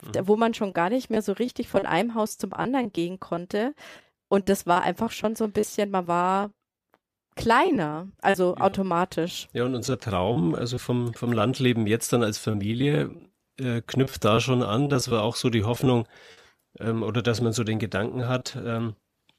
ähm, hm. wo man schon gar nicht mehr so richtig von einem Haus zum anderen gehen konnte? Und das war einfach schon so ein bisschen, man war kleiner, also ja. automatisch. Ja, und unser Traum, also vom vom Landleben jetzt dann als Familie, äh, knüpft da schon an, dass wir auch so die Hoffnung ähm, oder dass man so den Gedanken hat. Ähm,